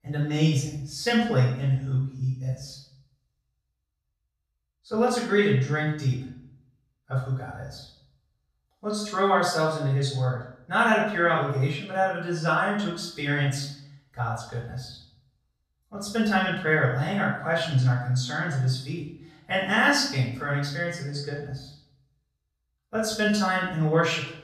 And amazing simply in who he is. So let's agree to drink deep of who God is. Let's throw ourselves into his word, not out of pure obligation, but out of a desire to experience God's goodness. Let's spend time in prayer, laying our questions and our concerns at his feet and asking for an experience of his goodness. Let's spend time in worship,